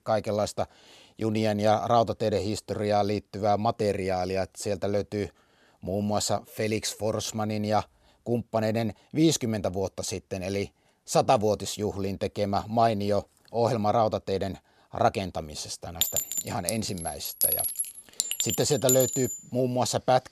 kaikenlaista junien ja rautateiden historiaa liittyvää materiaalia. Että sieltä löytyy muun muassa Felix Forsmanin ja kumppaneiden 50 vuotta sitten, eli 100-vuotisjuhliin tekemä mainio-ohjelma rautateiden rakentamisesta näistä ihan ensimmäisistä. Ja sitten sieltä löytyy muun muassa